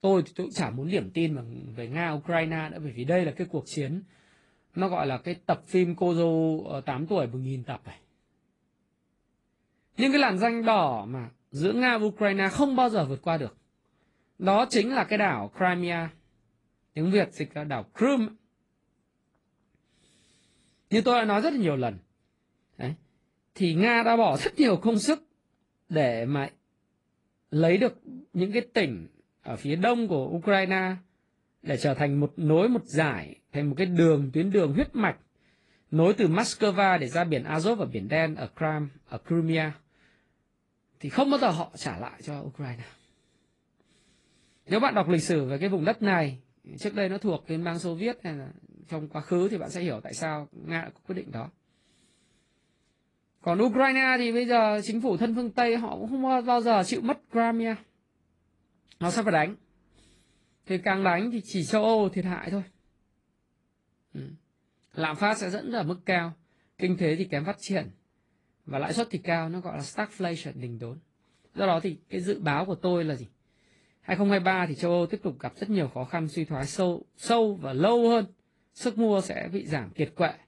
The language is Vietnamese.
Tôi thì tôi cũng chả muốn điểm tin về Nga, Ukraine nữa Bởi vì đây là cái cuộc chiến Nó gọi là cái tập phim Cô Dô 8 tuổi nghìn tập ấy. Nhưng cái làn danh đỏ mà giữa Nga và Ukraine không bao giờ vượt qua được Đó chính là cái đảo Crimea Tiếng Việt dịch là đảo Crimea Như tôi đã nói rất là nhiều lần Đấy thì Nga đã bỏ rất nhiều công sức để mà lấy được những cái tỉnh ở phía đông của Ukraine để trở thành một nối một giải thành một cái đường tuyến đường huyết mạch nối từ Moscow để ra biển Azov và biển đen ở Crimea, ở Crimea thì không bao giờ họ trả lại cho Ukraine. Nếu bạn đọc lịch sử về cái vùng đất này trước đây nó thuộc liên bang Xô Viết hay là trong quá khứ thì bạn sẽ hiểu tại sao Nga có quyết định đó còn Ukraine thì bây giờ chính phủ thân phương Tây họ cũng không bao giờ chịu mất Crimea, họ sẽ phải đánh, thì càng đánh thì chỉ châu Âu thiệt hại thôi, ừ. lạm phát sẽ dẫn đến mức cao, kinh tế thì kém phát triển và lãi suất thì cao, nó gọi là stagflation đình tốn. Do đó thì cái dự báo của tôi là gì? 2023 thì châu Âu tiếp tục gặp rất nhiều khó khăn, suy thoái sâu sâu và lâu hơn, sức mua sẽ bị giảm kiệt quệ.